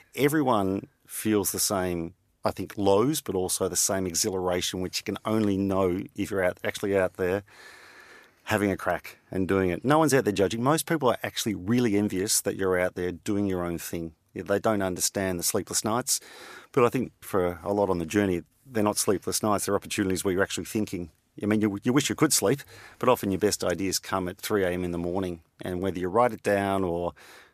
everyone feels the same, I think, lows, but also the same exhilaration, which you can only know if you're out, actually out there having a crack and doing it. No one's out there judging. Most people are actually really envious that you're out there doing your own thing. They don't understand the sleepless nights. But I think for a lot on the journey, they're not sleepless nights, they're opportunities where you're actually thinking. I mean, you, you wish you could sleep, but often your best ideas come at 3 a.m. in the morning. And whether you write it down or